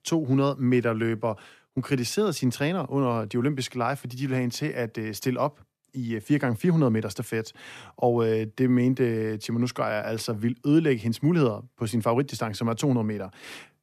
200 meter løber. Hun kritiserede sine træner under de olympiske lege, fordi de ville have hende til at øh, stille op i 4x400 meter stafet. Og øh, det mente Timon jeg altså vil ødelægge hendes muligheder på sin favoritdistance, som er 200 meter.